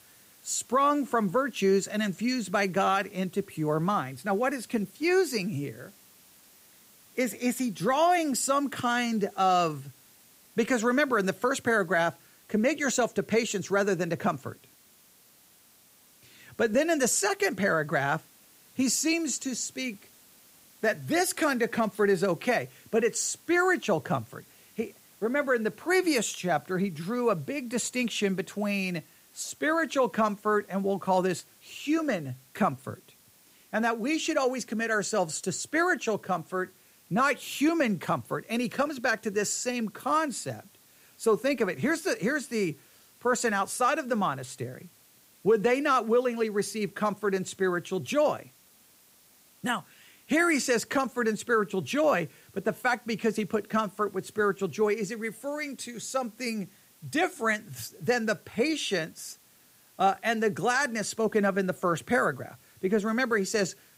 sprung from virtues and infused by God into pure minds. Now, what is confusing here is, is he drawing some kind of. Because remember, in the first paragraph, commit yourself to patience rather than to comfort. But then in the second paragraph, he seems to speak that this kind of comfort is okay, but it's spiritual comfort. He, remember, in the previous chapter, he drew a big distinction between spiritual comfort and we'll call this human comfort, and that we should always commit ourselves to spiritual comfort, not human comfort. And he comes back to this same concept. So think of it here's the, here's the person outside of the monastery. Would they not willingly receive comfort and spiritual joy? Now, here he says comfort and spiritual joy, but the fact because he put comfort with spiritual joy is it referring to something different than the patience uh, and the gladness spoken of in the first paragraph? Because remember, he says,